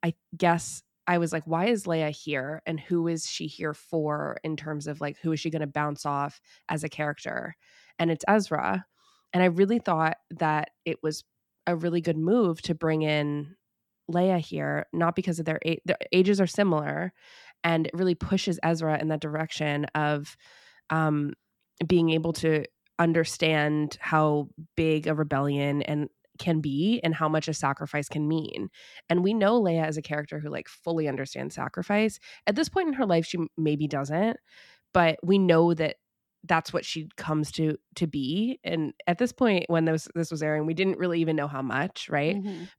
I guess I was like why is Leia here and who is she here for in terms of like who is she going to bounce off as a character and it's Ezra and I really thought that it was a really good move to bring in Leia here not because of their, a- their ages are similar and it really pushes Ezra in that direction of um being able to understand how big a rebellion and can be and how much a sacrifice can mean, and we know Leia is a character who like fully understands sacrifice. At this point in her life, she maybe doesn't, but we know that that's what she comes to to be. And at this point, when those this was airing, we didn't really even know how much. Right,